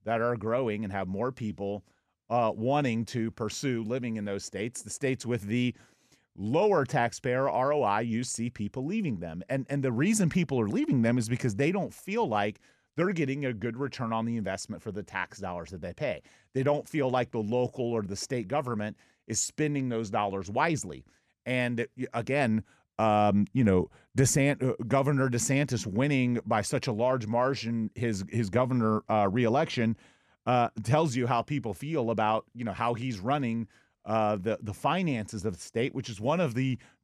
that are growing and have more people uh, wanting to pursue living in those states. The states with the lower taxpayer ROI, you see people leaving them. And, and the reason people are leaving them is because they don't feel like they're getting a good return on the investment for the tax dollars that they pay. They don't feel like the local or the state government is spending those dollars wisely. And again, um, you know DeSantis, Governor DeSantis winning by such a large margin his his governor uh, re-election uh, tells you how people feel about you know how he's running uh, the the finances of the state which is one of the